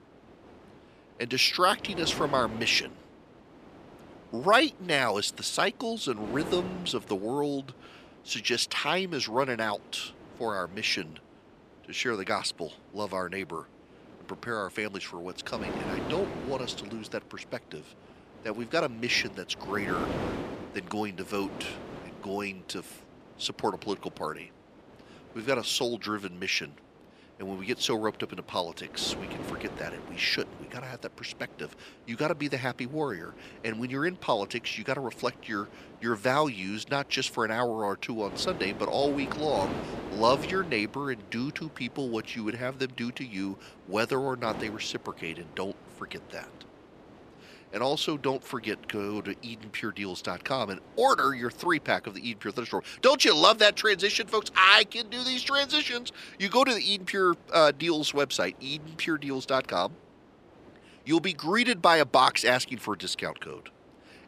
and distracting us from our mission. Right now, as the cycles and rhythms of the world suggest, time is running out for our mission to share the gospel, love our neighbor. Prepare our families for what's coming. And I don't want us to lose that perspective that we've got a mission that's greater than going to vote and going to f- support a political party. We've got a soul driven mission and when we get so roped up into politics we can forget that and we shouldn't we got to have that perspective you got to be the happy warrior and when you're in politics you got to reflect your your values not just for an hour or two on sunday but all week long love your neighbor and do to people what you would have them do to you whether or not they reciprocate and don't forget that and also, don't forget, go to EdenPureDeals.com and order your three-pack of the Eden Pure Thunderstorm. Don't you love that transition, folks? I can do these transitions. You go to the Eden Pure uh, Deals website, EdenPureDeals.com. You'll be greeted by a box asking for a discount code.